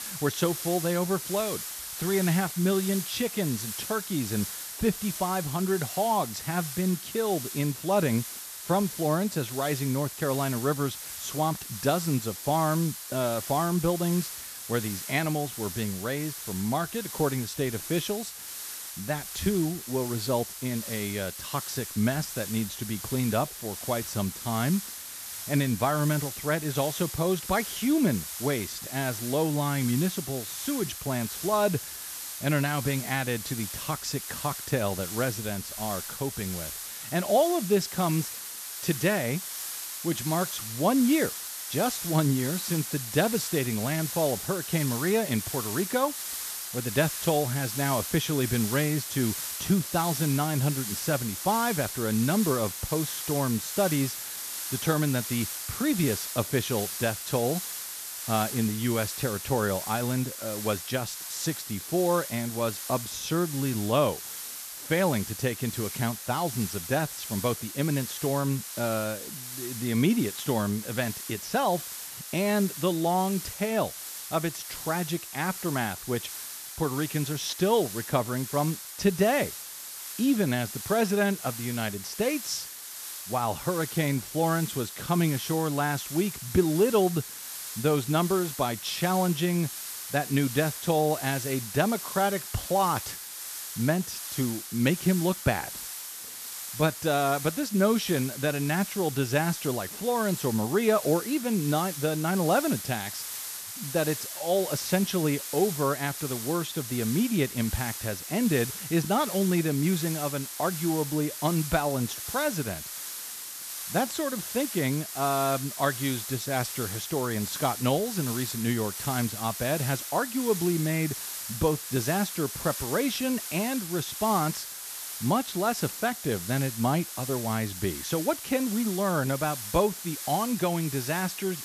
were so full they overflowed. Three and a half million chickens and turkeys and 5500 hogs have been killed in flooding from Florence as rising North Carolina rivers swamped dozens of farm uh, farm buildings where these animals were being raised for market, according to state officials. That too will result in a uh, toxic mess that needs to be cleaned up for quite some time. An environmental threat is also posed by human waste as low lying municipal sewage plants flood and are now being added to the toxic cocktail that residents are coping with. And all of this comes today, which marks one year, just one year, since the devastating landfall of Hurricane Maria in Puerto Rico. Where the death toll has now officially been raised to 2,975, after a number of post-storm studies determined that the previous official death toll uh, in the U.S. territorial island uh, was just 64 and was absurdly low, failing to take into account thousands of deaths from both the imminent storm, uh, the immediate storm event itself, and the long tail of its tragic aftermath, which. Puerto Ricans are still recovering from today, even as the president of the United States, while Hurricane Florence was coming ashore last week, belittled those numbers by challenging that new death toll as a democratic plot meant to make him look bad. But uh, but this notion that a natural disaster like Florence or Maria or even not the 9/11 attacks. That it's all essentially over after the worst of the immediate impact has ended is not only the musing of an arguably unbalanced president. That sort of thinking, uh, argues disaster historian Scott Knowles in a recent New York Times op ed, has arguably made both disaster preparation and response much less effective than it might otherwise be. So, what can we learn about both the ongoing disasters